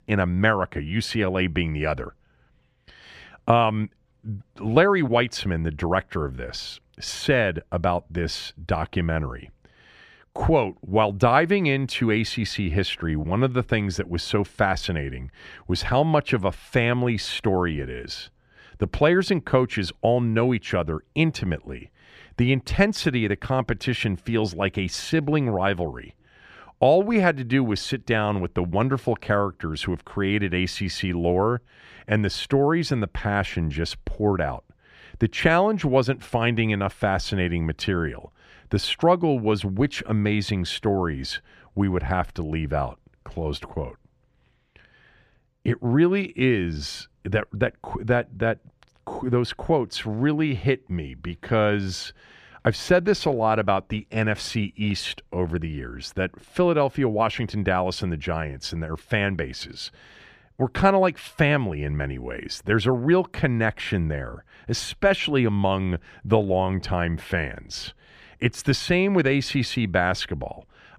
in america ucla being the other um, larry weitzman the director of this said about this documentary Quote While diving into ACC history, one of the things that was so fascinating was how much of a family story it is. The players and coaches all know each other intimately. The intensity of the competition feels like a sibling rivalry. All we had to do was sit down with the wonderful characters who have created ACC lore, and the stories and the passion just poured out. The challenge wasn't finding enough fascinating material. The struggle was which amazing stories we would have to leave out. Closed quote. It really is that, that, that, that those quotes really hit me because I've said this a lot about the NFC East over the years that Philadelphia, Washington, Dallas, and the Giants and their fan bases were kind of like family in many ways. There's a real connection there, especially among the longtime fans it's the same with acc basketball